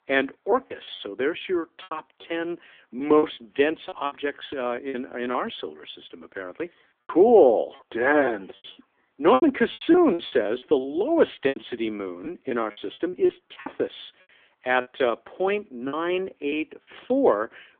and orcus so there's your top 10 most dense objects uh, in in our solar system apparently cool dense norman Kassoon says the lowest density moon in our system is tethys at uh, 0.984